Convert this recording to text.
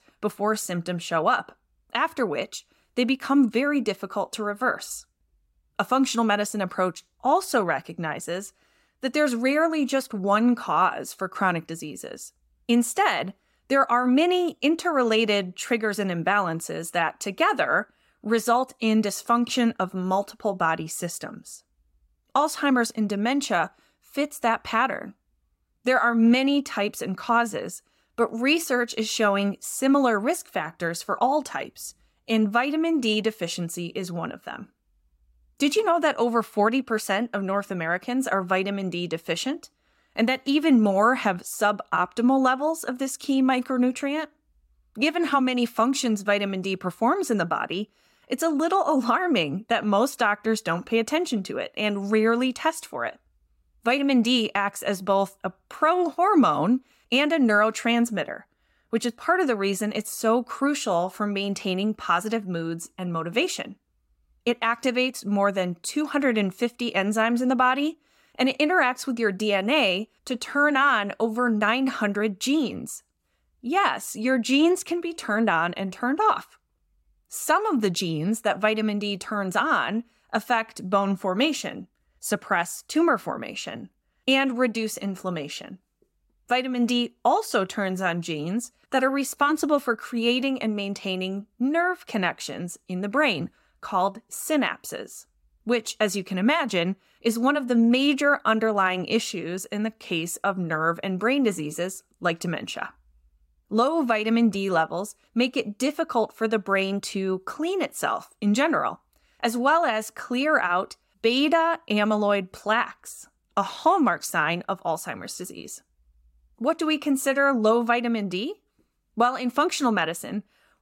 before symptoms show up, after which they become very difficult to reverse. A functional medicine approach also recognizes that there's rarely just one cause for chronic diseases. Instead, there are many interrelated triggers and imbalances that, together, result in dysfunction of multiple body systems. Alzheimer's and dementia fits that pattern. There are many types and causes, but research is showing similar risk factors for all types, and vitamin D deficiency is one of them. Did you know that over 40% of North Americans are vitamin D deficient, and that even more have suboptimal levels of this key micronutrient? Given how many functions vitamin D performs in the body, it's a little alarming that most doctors don't pay attention to it and rarely test for it. Vitamin D acts as both a pro hormone and a neurotransmitter, which is part of the reason it's so crucial for maintaining positive moods and motivation. It activates more than 250 enzymes in the body and it interacts with your DNA to turn on over 900 genes. Yes, your genes can be turned on and turned off. Some of the genes that vitamin D turns on affect bone formation. Suppress tumor formation, and reduce inflammation. Vitamin D also turns on genes that are responsible for creating and maintaining nerve connections in the brain, called synapses, which, as you can imagine, is one of the major underlying issues in the case of nerve and brain diseases like dementia. Low vitamin D levels make it difficult for the brain to clean itself in general, as well as clear out. Beta amyloid plaques, a hallmark sign of Alzheimer's disease. What do we consider low vitamin D? Well, in functional medicine,